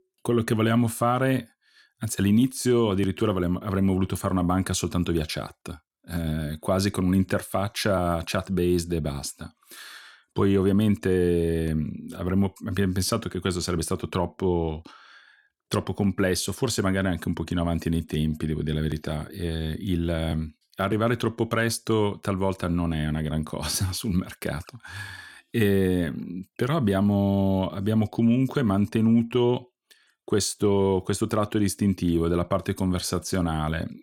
quello che volevamo fare, anzi, all'inizio addirittura avremmo voluto fare una banca soltanto via chat, eh, quasi con un'interfaccia chat based e basta. Poi ovviamente avremmo, abbiamo pensato che questo sarebbe stato troppo, troppo complesso, forse magari anche un pochino avanti nei tempi, devo dire la verità. Eh, il arrivare troppo presto talvolta non è una gran cosa sul mercato, eh, però abbiamo, abbiamo comunque mantenuto... Questo, questo tratto distintivo della parte conversazionale